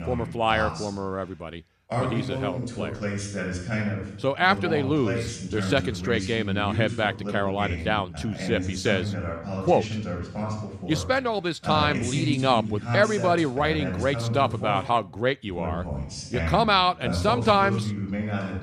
former flyer, former everybody—but he's a hell of a player. So after they lose their second straight game and now head back to Carolina, down to zip, he says, "Quote." You spend all this time leading up with everybody writing great stuff about how great you are. You come out, and sometimes